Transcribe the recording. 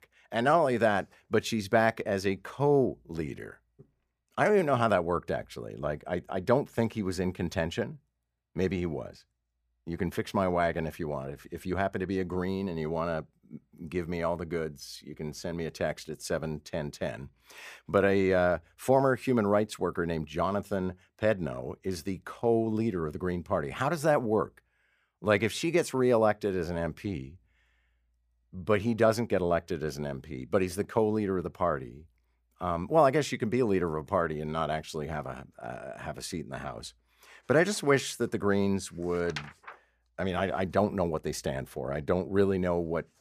And not only that, but she's back as a co-leader. I don't even know how that worked, actually. Like, I, I don't think he was in contention. Maybe he was. You can fix my wagon if you want. If, if you happen to be a Green and you want to give me all the goods, you can send me a text at 7 But a uh, former human rights worker named Jonathan Pedno is the co-leader of the Green Party. How does that work? Like, if she gets re-elected as an MP... But he doesn't get elected as an MP. But he's the co-leader of the party. Um, well, I guess you can be a leader of a party and not actually have a uh, have a seat in the house. But I just wish that the Greens would. I mean, I, I don't know what they stand for. I don't really know what